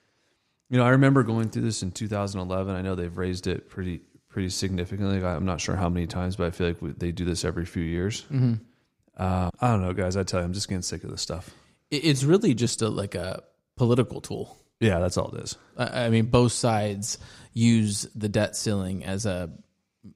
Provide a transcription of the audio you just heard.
you know I remember going through this in two thousand eleven I know they've raised it pretty pretty significantly i'm not sure how many times but i feel like we, they do this every few years mm-hmm. uh, i don't know guys i tell you i'm just getting sick of this stuff it's really just a like a political tool yeah that's all it is i, I mean both sides use the debt ceiling as a